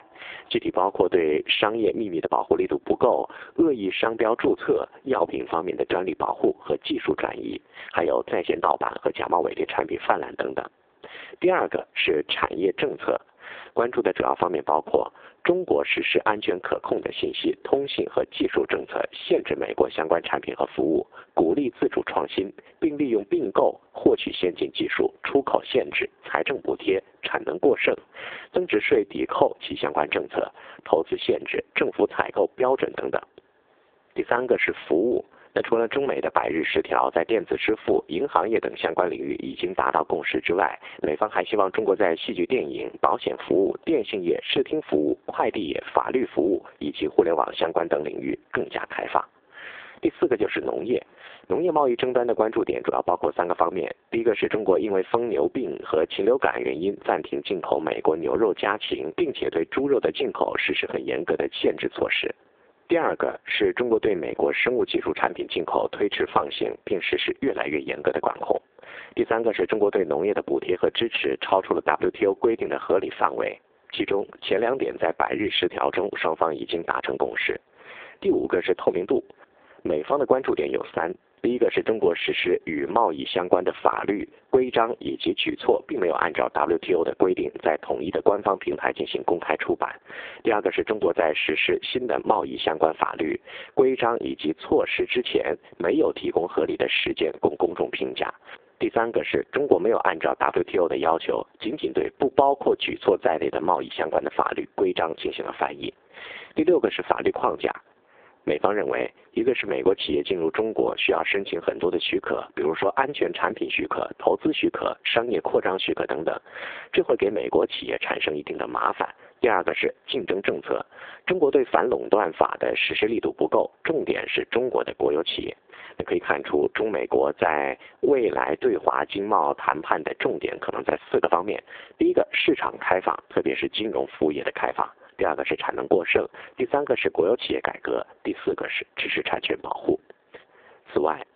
。具体包括对商业秘密的保护力度不够、恶意商标注册、药品方面的专利保护和技术转移，还有在线盗版和假冒伪劣产品泛滥等等。第二个是产业政策，关注的主要方面包括中国实施安全可控的信息通信和技术政策，限制美国相关产品和服务。鼓励自主创新，并利用并购获取先进技术；出口限制、财政补贴、产能过剩、增值税抵扣其相关政策、投资限制、政府采购标准等等。第三个是服务，那除了中美的百日十条在电子支付、银行业等相关领域已经达到共识之外，美方还希望中国在戏剧电影、保险服务、电信业、视听服务、快递业、法律服务以及互联网相关等领域更加开放。第四个就是农业。农业贸易争端的关注点主要包括三个方面：第一个是中国因为疯牛病和禽流感原因暂停进口美国牛肉、家禽，并且对猪肉的进口实施很严格的限制措施；第二个是中国对美国生物技术产品进口推迟放行，并实施越来越严格的管控；第三个是中国对农业的补贴和支持超出了 WTO 规定的合理范围。其中前两点在百日十条中双方已经达成共识。第五个是透明度，美方的关注点有三。第一个是中国实施与贸易相关的法律规章以及举措，并没有按照 WTO 的规定在统一的官方平台进行公开出版。第二个是中国在实施新的贸易相关法律规章以及措施之前，没有提供合理的时间供公众评价。第三个是中国没有按照 WTO 的要求，仅仅对不包括举措在内的贸易相关的法律规章进行了翻译。第六个是法律框架。美方认为，一个是美国企业进入中国需要申请很多的许可，比如说安全产品许可、投资许可、商业扩张许可等等，这会给美国企业产生一定的麻烦。第二个是竞争政策，中国对反垄断法的实施力度不够，重点是中国的国有企业。那可以看出，中美国在未来对华经贸谈判的重点可能在四个方面：第一个，市场开放，特别是金融服务业的开放。第二个是产能过剩，第三个是国有企业改革，第四个是知识产权保护。此外